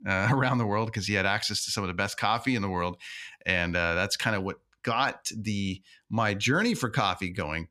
around the world because he had access to some of the best coffee in the world, and uh, that's kind of what got the my journey for coffee going.